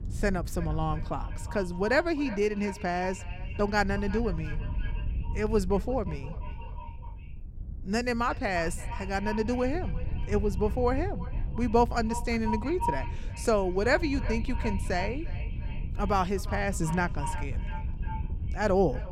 send up some alarm clocks. Cause whatever he did in his past don't got nothing to do with me. It was before me. Nothing in my past had got nothing to do with him. It was before him. We both understand and agree to that. So whatever you think you can say about his past is not gonna scare me at all.